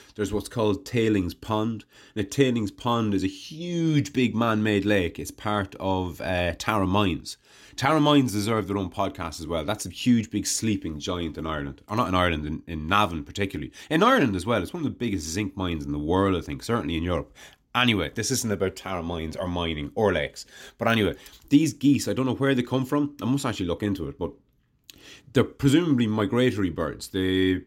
there's what's called Tailings Pond. And the Tailings Pond is a huge, big man made lake. It's part of uh, Tara Mines. Tara Mines deserve their own podcast as well. That's a huge, big sleeping giant in Ireland. Or not in Ireland, in, in Navan, particularly. In Ireland as well. It's one of the biggest zinc mines in the world, I think, certainly in Europe. Anyway, this isn't about tar mines or mining or lakes. But anyway, these geese, I don't know where they come from. I must actually look into it. But they're presumably migratory birds. They